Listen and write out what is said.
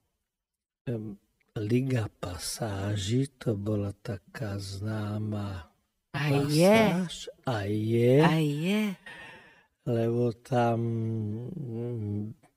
Liga Pasáži, to bola taká známa pasáž. A je, a je. A je. lebo tam